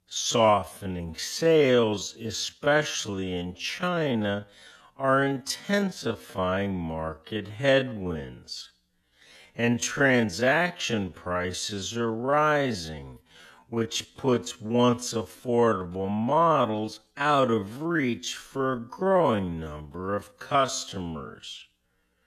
Softening sales, especially in China, are intensifying market headwinds. And transaction prices are rising, which puts once affordable models out of reach for a growing number of customers.